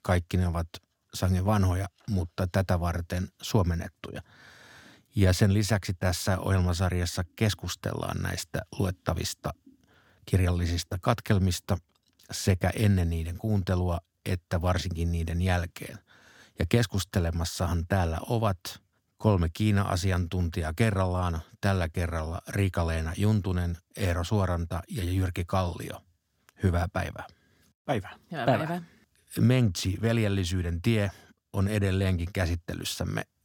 kaikki ne ovat sangen vanhoja, mutta tätä varten suomennettuja. Ja sen lisäksi tässä ohjelmasarjassa keskustellaan näistä luettavista kirjallisista katkelmista, sekä ennen niiden kuuntelua että varsinkin niiden jälkeen. Ja Keskustelemassahan täällä ovat kolme Kiina-asiantuntijaa kerrallaan. Tällä kerralla Rikaleena Juntunen, Eero Suoranta ja Jyrki Kallio. Hyvää päivää. päivää. Hyvää päivää. päivää. Mengzi, veljellisyyden tie, on edelleenkin käsittelyssämme